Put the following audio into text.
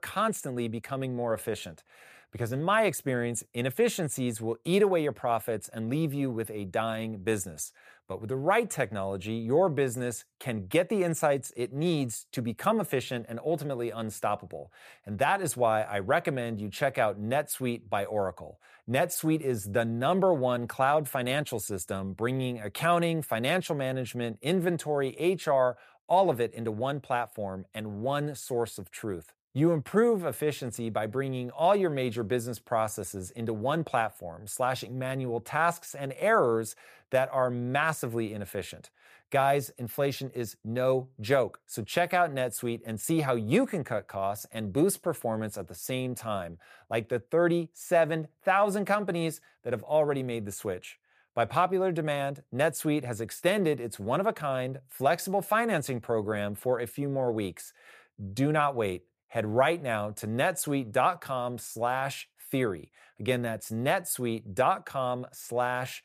constantly becoming more efficient. Because in my experience, inefficiencies will eat away your profits and leave you with a dying business. But with the right technology, your business can get the insights it needs to become efficient and ultimately unstoppable. And that is why I recommend you check out NetSuite by Oracle. NetSuite is the number one cloud financial system, bringing accounting, financial management, inventory, HR, all of it into one platform and one source of truth. You improve efficiency by bringing all your major business processes into one platform, slashing manual tasks and errors that are massively inefficient. Guys, inflation is no joke. So check out NetSuite and see how you can cut costs and boost performance at the same time, like the 37,000 companies that have already made the switch. By popular demand, NetSuite has extended its one of a kind, flexible financing program for a few more weeks. Do not wait head right now to netsuite.com slash theory. again, that's netsuite.com slash